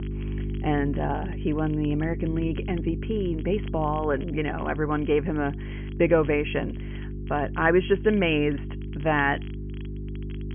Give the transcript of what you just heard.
and uh, he won the American League MVP in baseball, and, you know, everyone gave him a big ovation. But I was just amazed that,